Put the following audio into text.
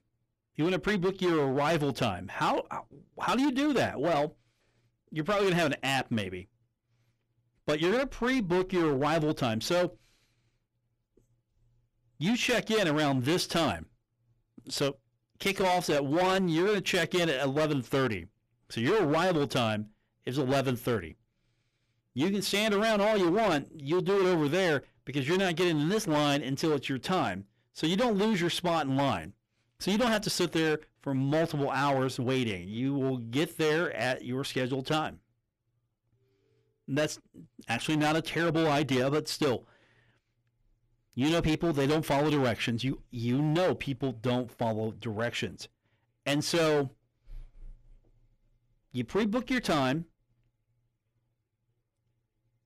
You want to pre-book your arrival time. How how do you do that? Well, you're probably going to have an app maybe. But you're going to pre-book your arrival time. So, you check in around this time. So, kickoffs at 1 you're going to check in at 11.30 so your arrival time is 11.30 you can stand around all you want you'll do it over there because you're not getting in this line until it's your time so you don't lose your spot in line so you don't have to sit there for multiple hours waiting you will get there at your scheduled time and that's actually not a terrible idea but still you know people, they don't follow directions. You you know people don't follow directions. And so you pre book your time.